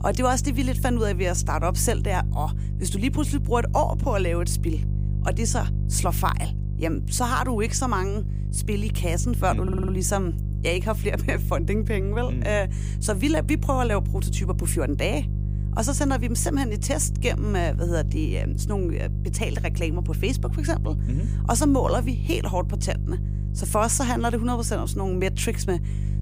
Og det var også det, vi lidt fandt ud af ved at starte op selv, der. Og hvis du lige pludselig bruger et år på at lave et spil, og det så slår fejl, jamen, så har du ikke så mange spil i kassen, før mm. du ligesom... Ja, ikke har flere med funding-penge, vel? Mm. så vi, la- vi prøver at lave prototyper på 14 dage. Og så sender vi dem simpelthen i test gennem, hvad hedder det, sådan nogle betalte reklamer på Facebook, for eksempel. Mm-hmm. Og så måler vi helt hårdt på tallene. Så for os, så handler det 100% om sådan nogle metrics med,